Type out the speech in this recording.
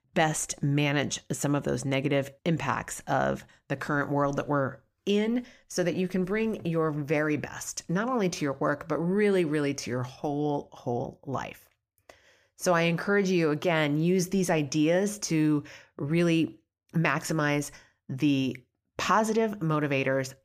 best manage some of those negative impacts of the current world that we're. In so that you can bring your very best, not only to your work, but really, really to your whole, whole life. So I encourage you again, use these ideas to really maximize the positive motivators